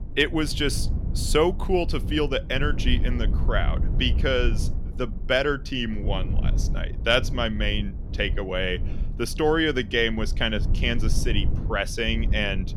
it was just so cool to feel the energy in the crowd because the better team won last night. That's my main takeaway. The story of the game was kind of Kansas City pressing and